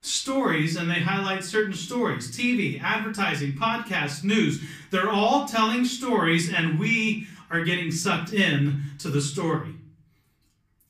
stories and they highlight certain stories TV, advertising, podcasts, news. They're all telling stories, and we are getting sucked in to the story.